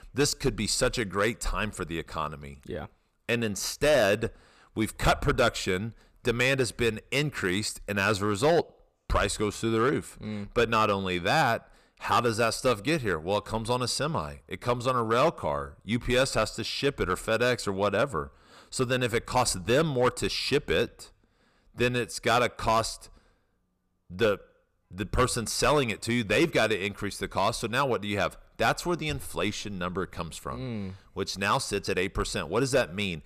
This could be such a great time for the economy. Yeah. And instead, we've cut production, demand has been increased, and as a result, price goes through the roof. Mm. But not only that. How does that stuff get here? Well, it comes on a semi. It comes on a rail car. UPS has to ship it or FedEx or whatever. So then if it costs them more to ship it, then it's got to cost the the person selling it to you, they've got to increase the cost. So now what do you have? That's where the inflation number comes from, mm. which now sits at 8%. What does that mean?